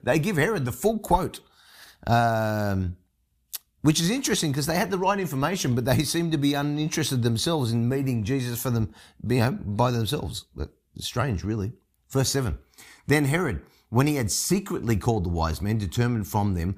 they give Herod the full quote, um, which is interesting because they had the right information, but they seemed to be uninterested themselves in meeting Jesus for them, you know, by themselves. But it's strange, really. Verse 7. Then Herod, when he had secretly called the wise men, determined from them